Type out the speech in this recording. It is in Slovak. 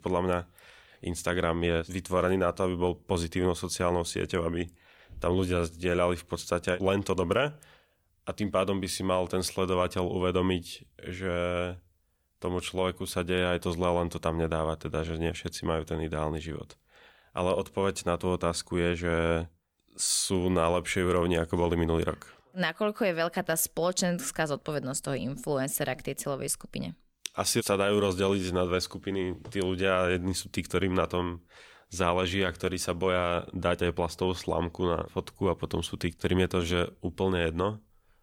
podľa mňa Instagram je vytvorený na to, aby bol pozitívnou sociálnou sieťou, aby tam ľudia zdieľali v podstate len to dobré, a tým pádom by si mal ten sledovateľ uvedomiť, že tomu človeku sa deje aj to zle, len to tam nedáva, teda, že nie všetci majú ten ideálny život. Ale odpoveď na tú otázku je, že sú na lepšej úrovni, ako boli minulý rok. Nakoľko je veľká tá spoločenská zodpovednosť toho influencera k tej celovej skupine? Asi sa dajú rozdeliť na dve skupiny. Tí ľudia, jedni sú tí, ktorým na tom záleží a ktorí sa boja dať aj plastovú slamku na fotku a potom sú tí, ktorým je to že úplne jedno.